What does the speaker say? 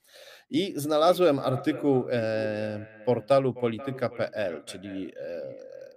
i znalazłem artykuł e, portalu Polityka.pl, czyli e,